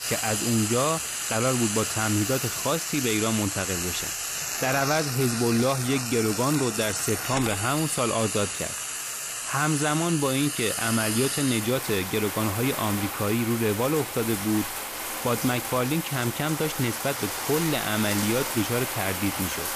که از اونجا قرار بود با تمهیدات خاصی به ایران منتقل بشن در عوض حزب الله یک گروگان رو در سپتامبر همون سال آزاد کرد همزمان با اینکه عملیات نجات گروگان های آمریکایی رو, رو روال افتاده بود باد مکفالین کم کم داشت نسبت به کل عملیات دچار تردید می شد.